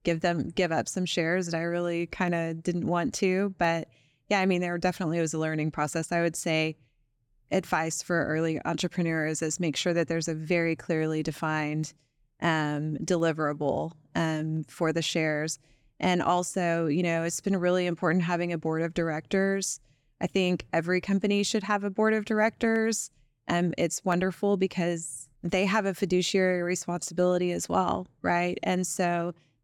give them, give up some shares that I really kind of didn't want to. But yeah, I mean, there definitely was a learning process. I would say advice for early entrepreneurs is make sure that there's a very clearly defined um, deliverable um, for the shares. And also, you know, it's been really important having a board of directors. I think every company should have a board of directors and um, it's wonderful because they have a fiduciary responsibility as well, right? And so